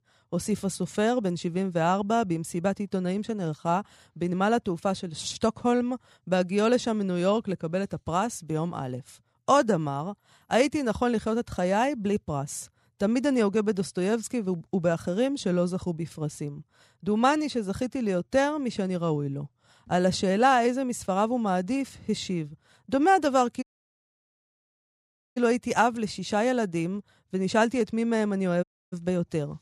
הוסיף הסופר, בן 74, במסיבת עיתונאים שנערכה, בנמל התעופה של שטוקהולם, בהגיעו לשם מניו יורק לקבל את הפרס ביום א'. עוד אמר, הייתי נכון לחיות את חיי בלי פרס. תמיד אני הוגה בדוסטויבסקי ובאחרים שלא זכו בפרסים. דומני שזכיתי ליותר לי משאני ראוי לו. על השאלה איזה מספריו הוא מעדיף, השיב. דומה הדבר כאילו הייתי אב לשישה ילדים, ונשאלתי את מי מהם אני אוהב ביותר.